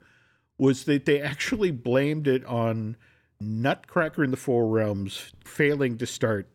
was that they actually blamed it on Nutcracker in the Four Realms failing to start